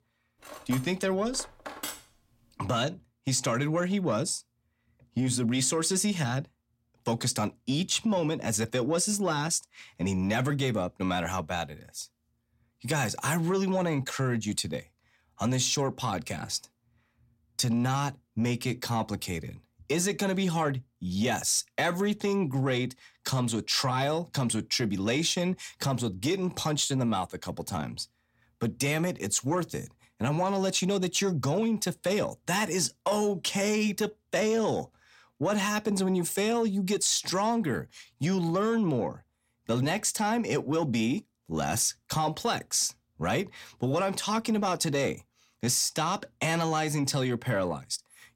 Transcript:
do you think there was but he started where he was he used the resources he had Focused on each moment as if it was his last, and he never gave up, no matter how bad it is. You guys, I really wanna encourage you today on this short podcast to not make it complicated. Is it gonna be hard? Yes. Everything great comes with trial, comes with tribulation, comes with getting punched in the mouth a couple times. But damn it, it's worth it. And I wanna let you know that you're going to fail. That is okay to fail. What happens when you fail, you get stronger, you learn more. The next time it will be less complex, right? But what I'm talking about today is stop analyzing till you're paralyzed.